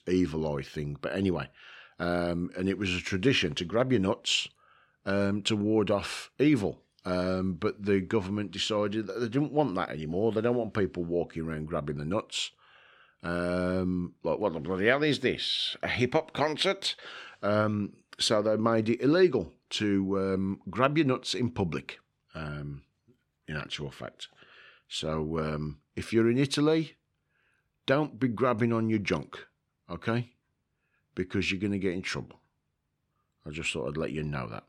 evil eye thing. But anyway, um, and it was a tradition to grab your nuts um, to ward off evil. Um, but the government decided that they didn't want that anymore. They don't want people walking around grabbing the nuts. Um, like, what the bloody hell is this? A hip hop concert? Um, so they made it illegal to um, grab your nuts in public, um, in actual fact. So um, if you're in Italy, don't be grabbing on your junk okay because you're going to get in trouble i just thought i'd let you know that